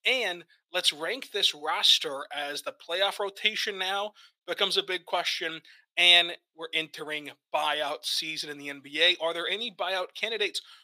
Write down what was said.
And let's rank this roster as the playoff rotation now. Becomes a big question, and we're entering buyout season in the NBA. Are there any buyout candidates